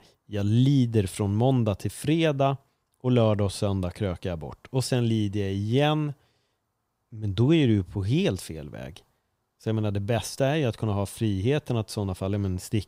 jag lider från måndag till fredag och lördag och söndag krökar jag bort och sen lider jag igen Men då är du på helt fel väg så jag menar, det bästa är ju att kunna ha friheten att i sådana fall menar,